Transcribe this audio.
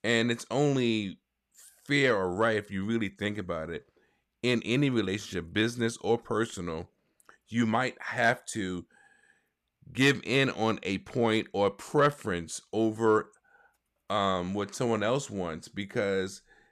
And it's only fair or right if you really think about it. In any relationship, business or personal, you might have to give in on a point or preference over um, what someone else wants because